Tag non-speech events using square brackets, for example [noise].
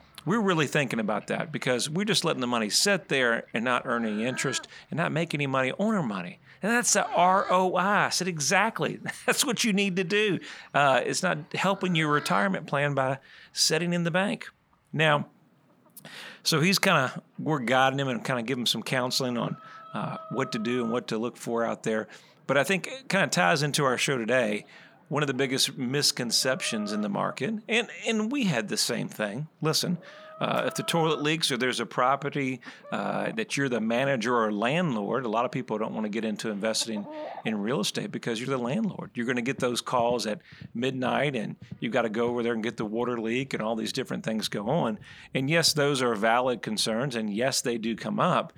we're really thinking about that because we're just letting the money sit there and not earn any interest and not make any money on our money. And that's the ROI. I said, Exactly. [laughs] that's what you need to do. Uh, it's not helping your retirement plan by sitting in the bank. Now, so he's kind of we're guiding him and kind of give him some counseling on uh, what to do and what to look for out there. but I think it kind of ties into our show today one of the biggest misconceptions in the market and and we had the same thing. listen. Uh, if the toilet leaks or there's a property uh, that you're the manager or landlord, a lot of people don't want to get into investing in real estate because you're the landlord. You're going to get those calls at midnight and you've got to go over there and get the water leak and all these different things go on. And yes, those are valid concerns, and yes, they do come up.